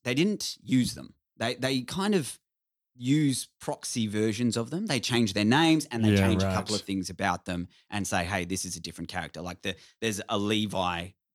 they didn't use them. They they kind of use proxy versions of them. They change their names and they yeah, change right. a couple of things about them and say, "Hey, this is a different character." Like the, there's a Levi